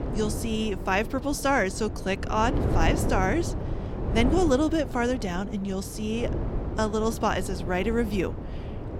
you'll see five purple stars. So, click on five stars, then go a little bit farther down, and you'll see a little spot. It says, write a review.